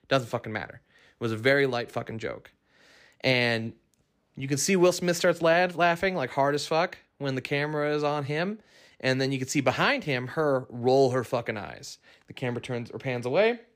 It doesn't fucking matter. It was a very light fucking joke. And you can see Will Smith starts laughing like hard as fuck when the camera is on him. And then you can see behind him her roll her fucking eyes. The camera turns or pans away.